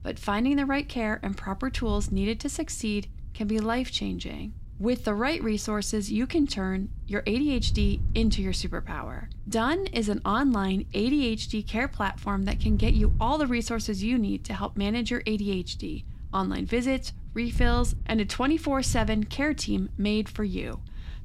But finding the right care and proper tools needed to succeed can be life changing. With the right resources, you can turn your ADHD into your superpower. Done is an online ADHD care platform that can get you all the resources you need to help manage your ADHD online visits. Refills, and a 24 7 care team made for you.